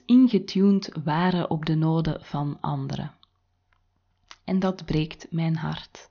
ingetuned waren op de noden van anderen en dat breekt mijn hart